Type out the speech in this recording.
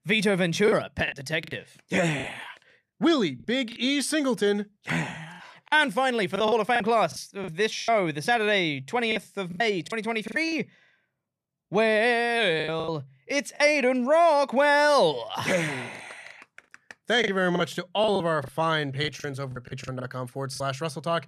Vito Ventura, Pet Detective. Yeah. Willie Big E Singleton. Yeah. And finally, for the Hall of Fame class of this show, the Saturday, 20th of May, 2023, well, it's Aiden Rockwell. Yeah. Thank you very much to all of our fine patrons over at patreon.com forward slash Russell talk,